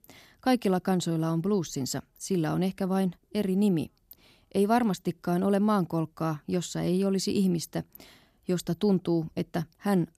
Kaikilla kansoilla on bluesinsa, sillä on ehkä vain eri nimi. Ei varmastikaan ole maankolkkaa, jossa ei olisi ihmistä, josta tuntuu, että hän